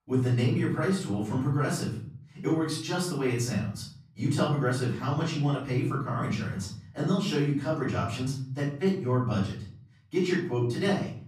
with the name your price tool from Progressive. It works just the way it sounds. You tell Progressive how much you want to pay for car insurance, and they'll show you coverage options that fit your budget. Get your quote today